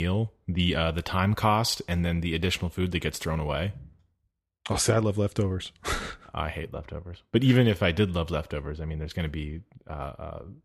the, uh, the time cost and then the additional food that gets thrown away. Oh, say I love leftovers. I hate leftovers. But even if I did love leftovers, I mean, there's going to be uh, uh,